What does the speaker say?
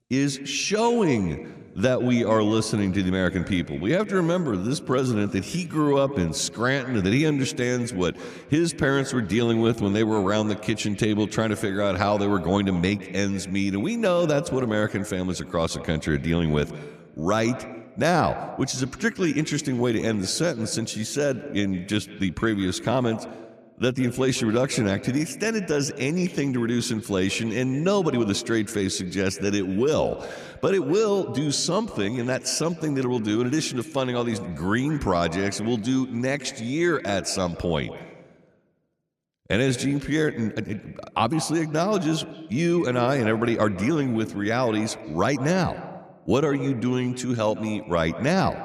is showing that we are listening to the American people. We have to remember this president that he grew up in Scranton, and that he understands what his parents were dealing with when they were around the kitchen table trying to figure out how they were going to make ends meet. And we know that's what American families across the country are dealing with right now, which is a particularly interesting way to end the sentence since she said in just the previous comments. That the Inflation Reduction Act, to the extent it does anything to reduce inflation, and nobody with a straight face suggests that it will, but it will do something, and that's something that it will do, in addition to funding all these green projects, it will do next year at some point. And as Jean Pierre obviously acknowledges, you and I and everybody are dealing with realities right now. What are you doing to help me right now?